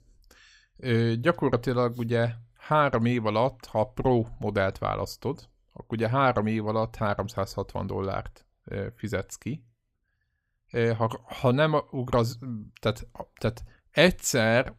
Ö, gyakorlatilag ugye három év alatt ha a pro modellt választod, akkor ugye három év alatt 360 dollárt fizetsz ki. Ö, ha, ha nem ugrasz, tehát, tehát egyszer,